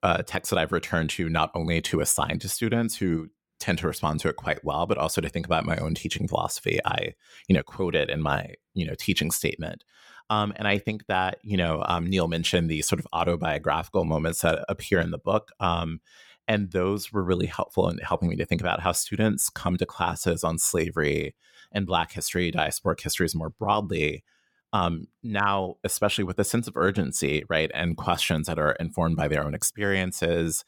a text that I've returned to not only to assign to students who tend to respond to it quite well, but also to think about my own teaching philosophy. I, you know, quote it in my, you know, teaching statement. Um, and I think that, you know, um, Neil mentioned the sort of autobiographical moments that appear in the book. Um, and those were really helpful in helping me to think about how students come to classes on slavery and Black history, diasporic histories more broadly. Um, now, especially with a sense of urgency, right? And questions that are informed by their own experiences